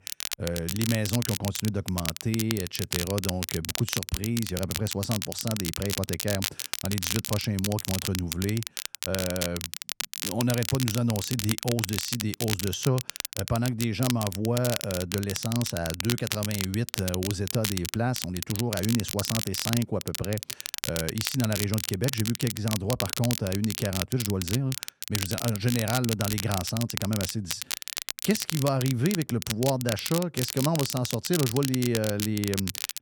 euh, les maisons qui ont continué d'augmenter, etc. Donc, euh, beaucoup de surprises. Il y aura à peu près 60 des prêts hypothécaires dans les 18 prochains mois qui vont être renouvelés. Euh, on n'arrête pas de nous annoncer des hausses de ci, des hausses de ça. Euh, pendant que des gens m'envoient euh, de l'essence à 2,88 euh, aux États des Places, on est toujours à 1,65 ou à peu près euh, ici dans la région du Québec. J'ai vu quelques endroits, par contre, à 1,48, je dois le dire. Mais je veux dire, en général, là, dans les grands centres, c'est quand même assez... Dici- Qu'est-ce qui va arriver avec le pouvoir d'achat? Qu'est-ce, comment on va s'en sortir? Là, je vois les, euh, les,